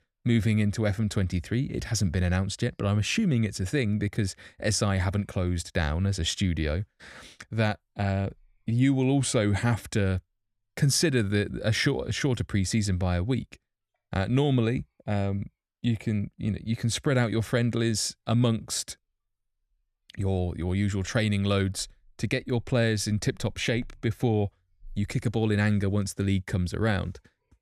moving into FM23, it hasn't been announced yet, but I'm assuming it's a thing because SI haven't closed down as a studio. That uh, you will also have to consider the a, short, a shorter pre-season by a week. Uh, normally, um, you can you know you can spread out your friendlies amongst your your usual training loads. To get your players in tip-top shape before you kick a ball in anger once the league comes around.